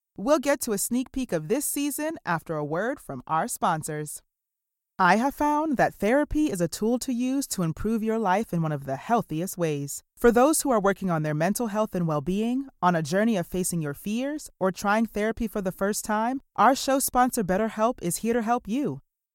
We'll get to a sneak peek of this season after a word from our sponsors. I have found that therapy is a tool to use to improve your life in one of the healthiest ways. For those who are working on their mental health and well being, on a journey of facing your fears, or trying therapy for the first time, our show sponsor, BetterHelp, is here to help you.